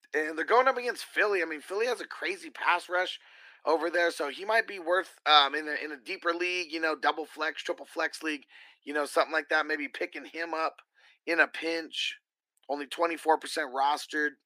And they're going up against Philly. I mean, Philly has a crazy pass rush over there. So he might be worth um, in, a, in a deeper league, you know, double flex, triple flex league, you know, something like that. Maybe picking him up in a pinch. Only 24% rostered.